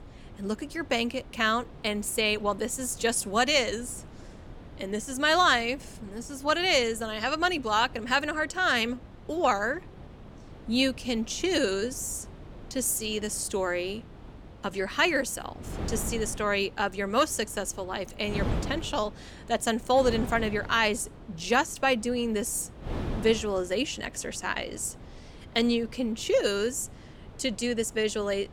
and look at your bank account and say, well, this is just what is. And this is my life, and this is what it is, and I have a money block, and I'm having a hard time. Or you can choose to see the story of your higher self, to see the story of your most successful life and your potential that's unfolded in front of your eyes just by doing this visualization exercise. And you can choose to do this visual-